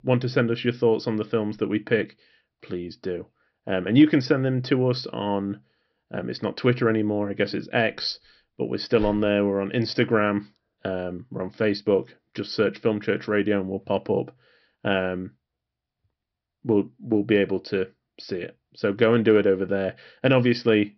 want to send us your thoughts on the films that we pick please do um, and you can send them to us on um, it's not twitter anymore i guess it's x but we're still on there we're on instagram um, we're on Facebook. Just search Film Church Radio, and we'll pop up. Um, We'll we'll be able to see it. So go and do it over there. And obviously,